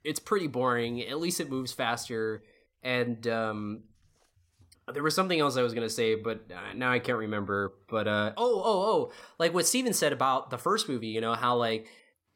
it's pretty boring at least it moves faster and um there was something else I was going to say, but now I can't remember. But, uh, oh, oh, oh. Like what Steven said about the first movie, you know, how, like,